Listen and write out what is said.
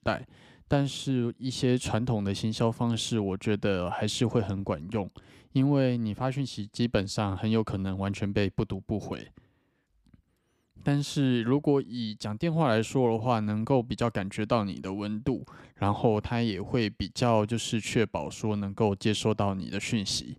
代。但是一些传统的行销方式，我觉得还是会很管用，因为你发讯息基本上很有可能完全被不读不回。但是如果以讲电话来说的话，能够比较感觉到你的温度，然后他也会比较就是确保说能够接收到你的讯息